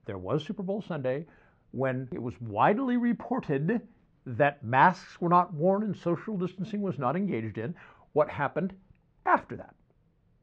there was Super Bowl Sunday when it was widely reported that masks were not worn and social distancing was not engaged in. What happened after that?